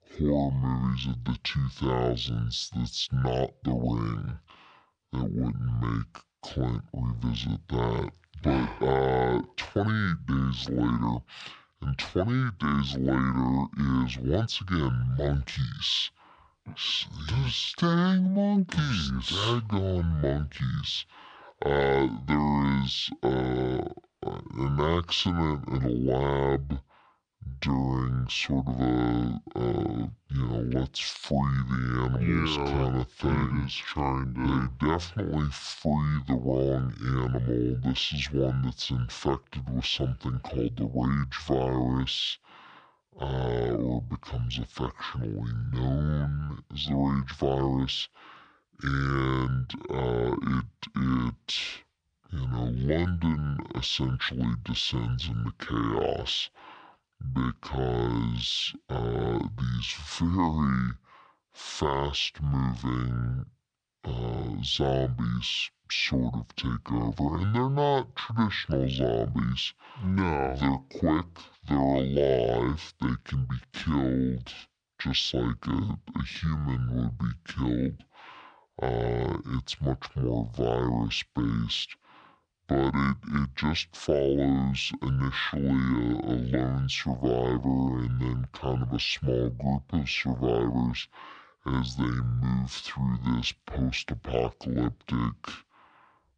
horror movies of the 2000s that's not the ring that wouldn't make Clint revisit that but uh 28 days later and 28 days later is once again monkeys the dang monkeys Stag on monkeys uh, there is uh an accident in a lab during sort of a, a you know let's free the animals yeah, kind like of thing Pete is trying to... they definitely free the wrong animal this is one that's infected with something called the rage virus uh or becomes affectionately known as the rage virus and uh it it you know, London essentially descends into chaos because uh, these very fast-moving uh, zombies sort of take over, and they're not traditional zombies. No, they're quick. They're alive. They can be killed just like a, a human would be killed. Uh, it's much more virus-based, but it it just follows initially a, a lone survivor and then kind of a small group of survivors as they move through this post-apocalyptic.